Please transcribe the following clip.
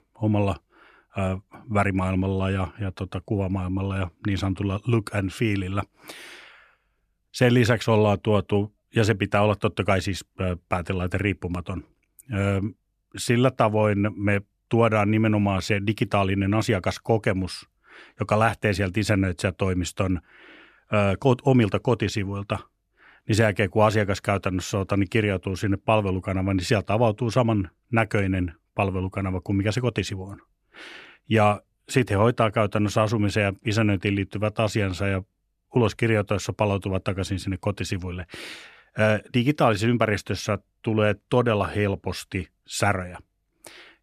omalla värimaailmalla ja, ja tota, kuvamaailmalla ja niin sanotulla look and feelillä. Sen lisäksi ollaan tuotu, ja se pitää olla totta kai siis päätelaiten riippumaton. Sillä tavoin me tuodaan nimenomaan se digitaalinen asiakaskokemus, joka lähtee sieltä toimiston omilta kotisivuilta, niin sen jälkeen kun asiakas käytännössä otan, niin kirjautuu sinne palvelukanavaan, niin sieltä avautuu saman näköinen palvelukanava kuin mikä se kotisivu on. Ja sitten he hoitaa käytännössä asumiseen ja isännöintiin liittyvät asiansa ja ulos kirjoitoissa palautuvat takaisin sinne kotisivuille. Digitaalisessa ympäristössä tulee todella helposti säröjä.